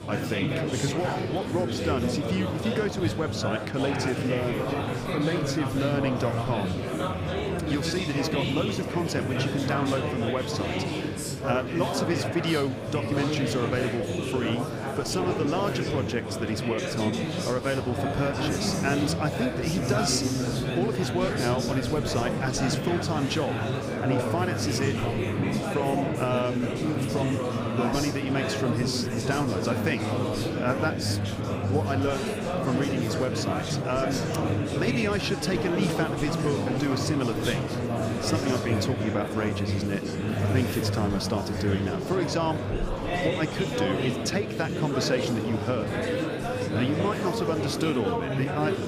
I think, because what, what Rob's done is if you if you go to his website, collativelearn- collativelearning.com, you'll see that he's got loads of content which you can download from the website. Uh, lots of his video documentaries are available free, but some of the larger projects that he's worked on are available for purchase. And I think that he does all of his work now on his website as his full-time job, and he finances it from um, from the money that he makes from his, his downloads, I think. Uh, that's what I learned f- from reading his website. Um... Maybe I should take a leaf out of his book and do a similar thing. It's something I've been talking about for ages, isn't it? I think it's time I started doing that. For example, what I could do is take that conversation that you heard. Now, you might not have understood all of it. I,